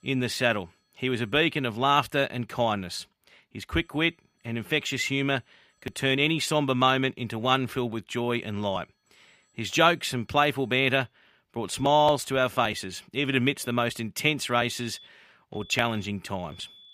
in the saddle, he was a beacon of laughter and kindness. His quick wit and infectious humour could turn any sombre moment into one filled with joy and light. His jokes and playful banter brought smiles to our faces, even amidst the most intense races. Or challenging times.